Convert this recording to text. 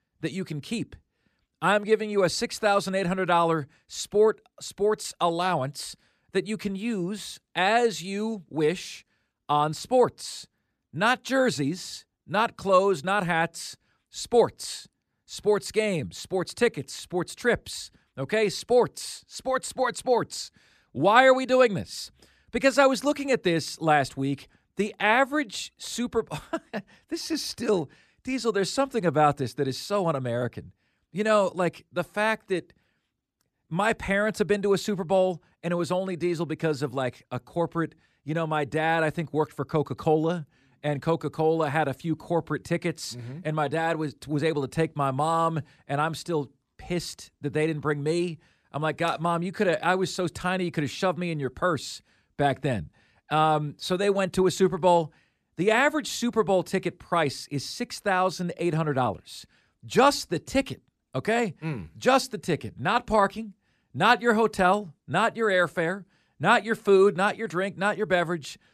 that you can keep. I'm giving you a $6,800 sport sports allowance that you can use as you wish on sports. Not jerseys, not clothes, not hats, sports. Sports games, sports tickets, sports trips. Okay, sports. Sports, sports, sports. Why are we doing this? Because I was looking at this last week, the average Super Bowl. this is still Diesel. There's something about this that is so un-American. You know, like the fact that my parents have been to a Super Bowl and it was only Diesel because of like a corporate, you know, my dad I think worked for Coca-Cola and Coca-Cola had a few corporate tickets mm-hmm. and my dad was was able to take my mom and I'm still Pissed that they didn't bring me. I'm like, God, mom, you could have, I was so tiny, you could have shoved me in your purse back then. Um, so they went to a Super Bowl. The average Super Bowl ticket price is $6,800. Just the ticket, okay? Mm. Just the ticket, not parking, not your hotel, not your airfare, not your food, not your drink, not your beverage.